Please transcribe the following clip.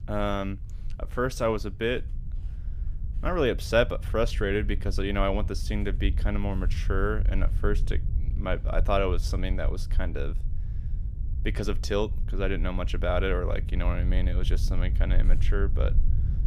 um at first i was a bit not really upset but frustrated because you know i want this scene to be kind of more mature and at first it my, i thought it was something that was kind of because of tilt because i didn't know much about it or like you know what i mean it was just something kind of immature but